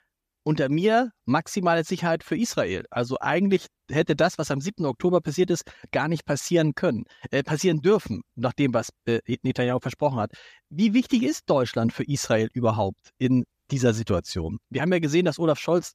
unter mir maximale Sicherheit für Israel. Also eigentlich hätte das, was am 7. Oktober passiert ist, gar nicht passieren können, äh, passieren dürfen, nachdem was äh, Netanyahu versprochen hat. Wie wichtig ist Deutschland für Israel überhaupt in dieser Situation? Wir haben ja gesehen, dass Olaf Scholz